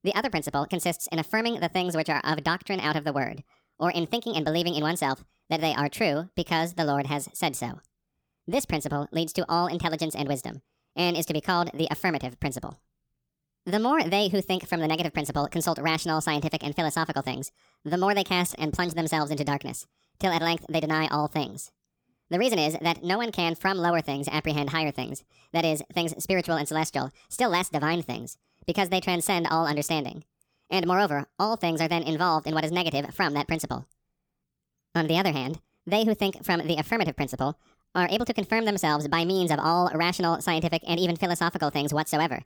The other principle consists in affirming the things which are of doctrine out of the Word, or in thinking and believing in oneself that they are true because the Lord has said so. This principle leads to all intelligence and wisdom, and is to be called the affirmative principle. The more they who think from the negative principle consult rational, scientific, and philosophical things, the more they cast and plunge themselves into darkness, till at length they deny all things. The reason is that no one can from lower things apprehend higher things, that is, things spiritual and celestial, still less divine things. Because they transcend all understanding. And moreover, all things are then involved in what is negative from that principle. On the other hand, they who think from the affirmative principle are able to confirm themselves by means of all rational, scientific, and even philosophical things whatsoever,